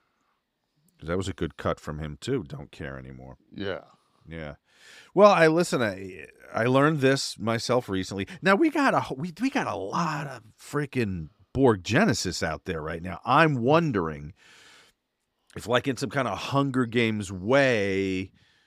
Because that was a good cut from him too. Don't care anymore. Yeah, yeah. Well, I listen. I I learned this myself recently. Now we got a we we got a lot of freaking Borg Genesis out there right now. I'm wondering. Like in some kind of Hunger Games way,